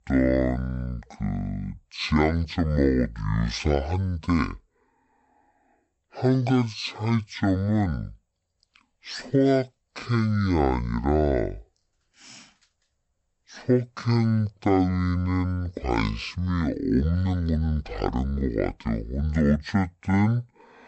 그 지향점하고도 유사한데, 한 가지 차이점은 소확행이 아니라 소확행 따위는 관심이 없는 건좀 다른 것 같아요. 근데 어쨌든